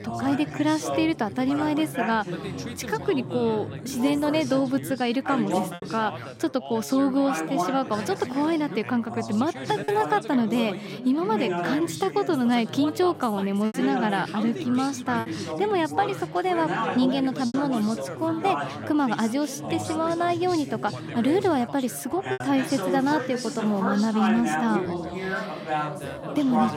都会でで暮らしていると当たり前ですが近くにこう自然のね動物がいるかかもですとかちょっとこう遭遇をしてしまうかもちょっと怖いなっていう感覚って全くなかったので今まで感じたことのない緊張感をね持ちながら歩きましたでもやっぱりそこでは人間の食べ物を持ち込んでクマが味を知ってしまわないようにとかあルールはやっぱりすごく大切だなということも学びました。でもね言